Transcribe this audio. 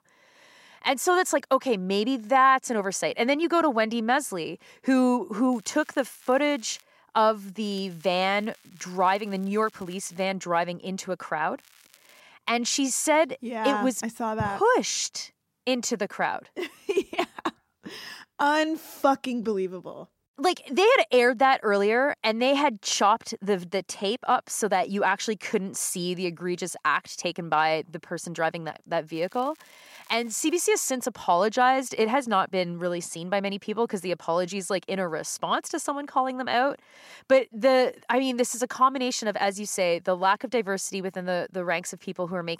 And so that's like, okay, maybe that's an oversight. And then you go to Wendy Mesley, who who took the footage of the van driving, the New York police van driving into a crowd, and she said, yeah, it was I saw that pushed. Into the crowd. yeah. Unfucking believable. Like they had aired that earlier and they had chopped the the tape up so that you actually couldn't see the egregious act taken by the person driving that, that vehicle. And CBC has since apologized. It has not been really seen by many people because the apology is like in a response to someone calling them out. But the, I mean, this is a combination of, as you say, the lack of diversity within the, the ranks of people who are